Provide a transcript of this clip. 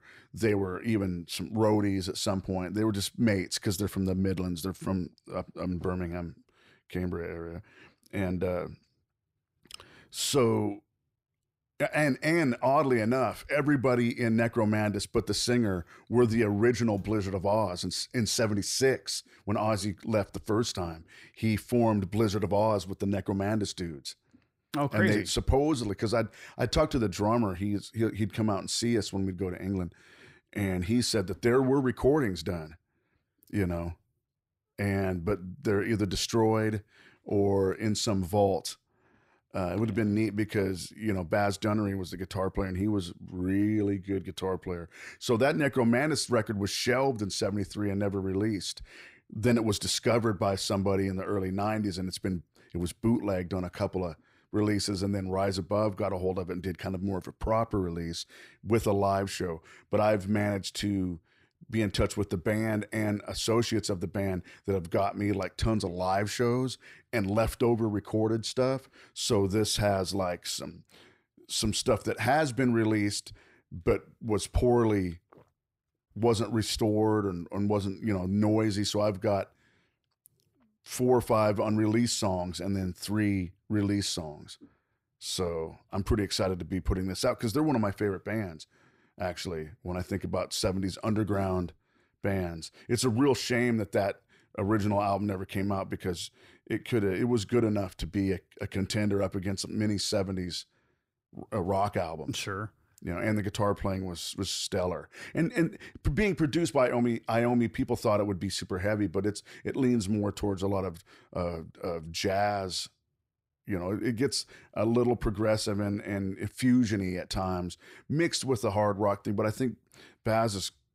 they were even some roadies at some point they were just mates cuz they're from the midlands they're from mm-hmm. up, up in birmingham cambria area and uh so and and oddly enough, everybody in Necromandus, but the singer, were the original Blizzard of Oz in '76 when Ozzy left the first time. He formed Blizzard of Oz with the Necromandus dudes. Oh, crazy! And supposedly, because I I talked to the drummer, he's he'd come out and see us when we'd go to England, and he said that there were recordings done, you know, and but they're either destroyed or in some vault. Uh, it would have been neat because you know Baz Dunnery was the guitar player, and he was really good guitar player. So that Necromantis record was shelved in '73 and never released. Then it was discovered by somebody in the early '90s, and it's been it was bootlegged on a couple of releases, and then Rise Above got a hold of it and did kind of more of a proper release with a live show. But I've managed to be in touch with the band and associates of the band that have got me like tons of live shows and leftover recorded stuff so this has like some some stuff that has been released but was poorly wasn't restored and, and wasn't you know noisy so i've got four or five unreleased songs and then three release songs so i'm pretty excited to be putting this out because they're one of my favorite bands actually when i think about 70s underground bands it's a real shame that that Original album never came out because it could. It was good enough to be a, a contender up against many seventies, a rock album. Sure, you know, and the guitar playing was was stellar. And and being produced by Iomi, people thought it would be super heavy, but it's it leans more towards a lot of uh, of jazz. You know, it gets a little progressive and and effusion-y at times, mixed with the hard rock thing. But I think Baz's